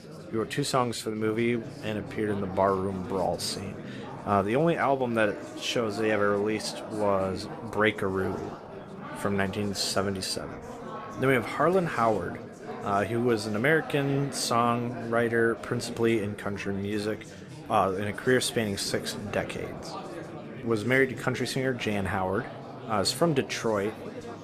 He wrote two songs for the movie and appeared in the barroom brawl scene. Uh, the only album that it shows they ever released was Breakeroo, from 1977. Then we have Harlan Howard, uh, who was an American songwriter, principally in country music, uh, in a career spanning six decades. Was married to country singer Jan Howard. Is uh, from Detroit.